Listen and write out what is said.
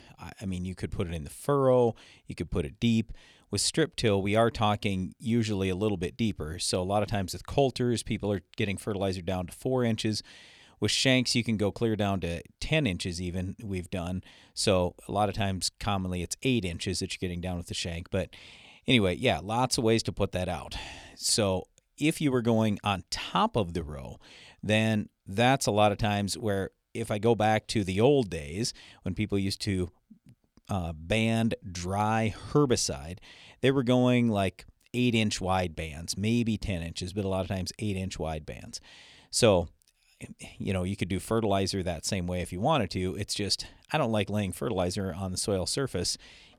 I mean, you could put it in the furrow, you could put it deep. With strip till, we are talking usually a little bit deeper. So, a lot of times with coulters, people are getting fertilizer down to four inches. With shanks, you can go clear down to 10 inches, even we've done. So, a lot of times, commonly, it's eight inches that you're getting down with the shank. But anyway, yeah, lots of ways to put that out. So, if you were going on top of the row, then that's a lot of times where, if I go back to the old days when people used to uh, band dry herbicide, they were going like eight inch wide bands, maybe 10 inches, but a lot of times eight inch wide bands. So, you know, you could do fertilizer that same way if you wanted to. It's just, I don't like laying fertilizer on the soil surface